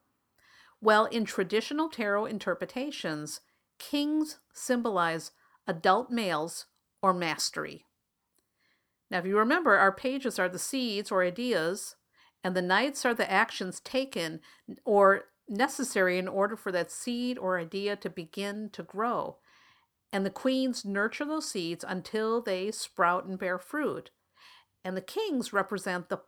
Well, in traditional tarot interpretations, kings symbolize adult males or mastery. Now, if you remember, our pages are the seeds or ideas, and the knights are the actions taken or necessary in order for that seed or idea to begin to grow. And the queens nurture those seeds until they sprout and bear fruit. And the kings represent the